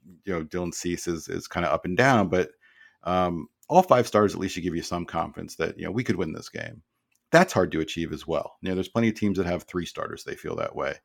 you know, Dylan Cease is, is kind of up and down, but um all five stars, at least should give you some confidence that, you know, we could win this game. That's hard to achieve as well. You know, there's plenty of teams that have three starters, they feel that way.